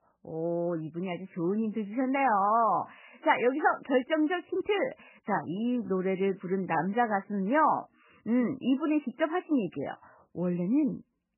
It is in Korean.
오, 이분이 아주 좋은 힌트 주셨네요. 자, 여기서 결정적 힌트. 자, 이 노래를 부른 남자 가수는요, 음, 이분이 직접 하신 얘기예요. 원래는,